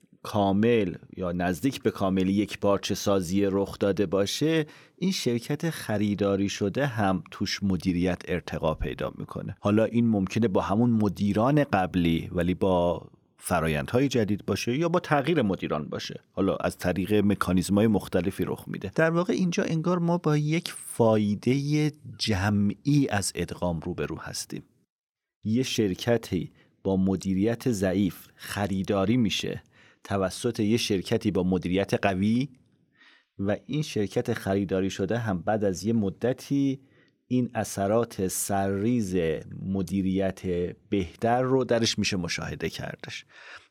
کامل یا نزدیک به کامل یک بارچه سازی رخ داده باشه این شرکت خریداری شده هم توش مدیریت ارتقا پیدا میکنه حالا این ممکنه با همون مدیران قبلی ولی با فرایندهای جدید باشه یا با تغییر مدیران باشه حالا از طریق های مختلفی رخ میده در واقع اینجا انگار ما با یک فایده جمعی از ادغام روبرو رو هستیم یه شرکتی با مدیریت ضعیف خریداری میشه توسط یه شرکتی با مدیریت قوی و این شرکت خریداری شده هم بعد از یه مدتی این اثرات سرریز مدیریت بهتر رو درش میشه مشاهده کردش